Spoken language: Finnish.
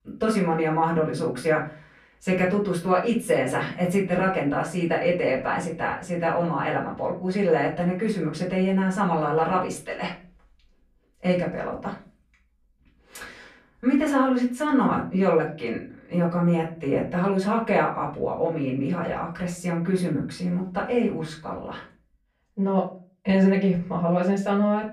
tosi monia mahdollisuuksia sekä tutustua itseensä, että sitten rakentaa siitä eteenpäin sitä, sitä omaa elämänpolkua silleen, että ne kysymykset ei enää samalla lailla ravistele eikä pelota. Mitä sä haluaisit sanoa jollekin, joka miettii, että haluaisi hakea apua omiin viha- ja aggression kysymyksiin, mutta ei uskalla? No ensinnäkin mä haluaisin sanoa,